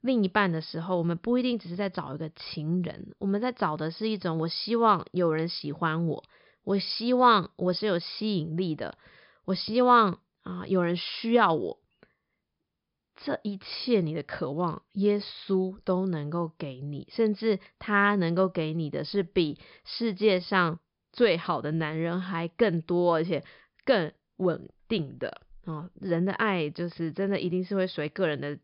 另一半的时候，我们不一定只是在找一个情人，我们在找的是一种我希望有人喜欢我，我希望我是有吸引力的，我希望啊、呃、有人需要我。这一切，你的渴望，耶稣都能够给你，甚至他能够给你的是比世界上最好的男人还更多，而且更稳定的哦，人的爱就是真的，一定是会随个人的